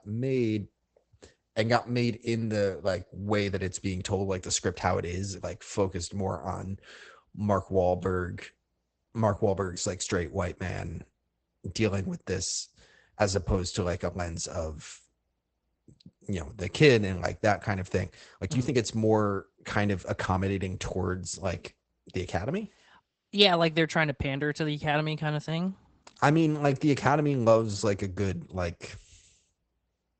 made and got made in the like way that it's being told like the script how it is like focused more on Mark Wahlberg Mark Wahlberg's like straight white man dealing with this as opposed to like a lens of you know, the kid and like that kind of thing. Like, do mm-hmm. you think it's more kind of accommodating towards like the academy? Yeah, like they're trying to pander to the academy kind of thing. I mean, like the academy loves like a good, like,